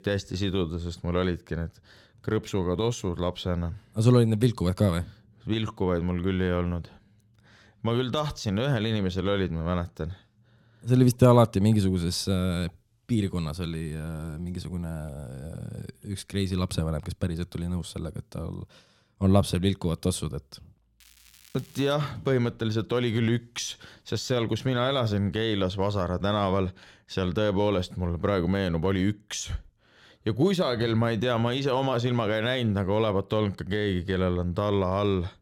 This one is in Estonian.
hästi siduda , sest mul olidki need krõpsuga tossud lapsena . aga sul olid need vilkuvad ka või ? vilkuvaid mul küll ei olnud . ma küll tahtsin , ühel inimesel olid , ma mäletan . see oli vist alati mingisuguses piirkonnas oli mingisugune üks Kreisi lapsevanem , kes päriselt oli nõus sellega , et tal on, on lapse pilkuvad tassud , et . vot jah , põhimõtteliselt oli küll üks , sest seal , kus mina elasin Keilas Vasara tänaval , seal tõepoolest mulle praegu meenub , oli üks . ja kusagil ma ei tea , ma ise oma silmaga ei näinud , aga olevat olnud ka keegi , kellel on talla all